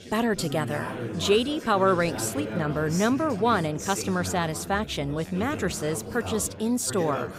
better together. JD Power ranks Sleep Number number one in customer satisfaction with mattresses purchased in store.